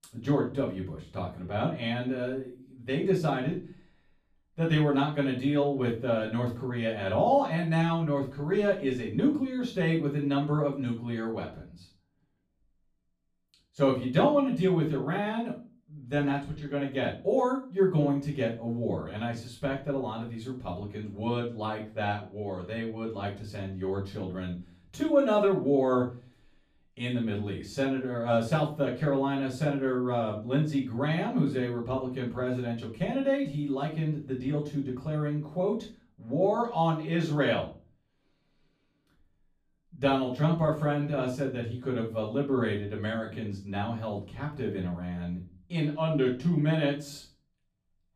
George W. Bush talking about, and uh, they decided that they were not going to deal with uh, North Korea at all. And now North Korea is a nuclear state with a number of nuclear weapons. So if you don't want to deal with Iran, then that's what you're going to get, or you're going to get a war, and I suspect that a lot of these Republicans would like that war. They would like to send your children to another war in the Middle East. Senator uh, South Carolina Senator uh, Lindsey Graham, who's a Republican presidential candidate, he likened the deal to declaring quote war on Israel. Donald Trump, our friend, uh, said that he could have uh, liberated Americans now held captive in Iran in under two minutes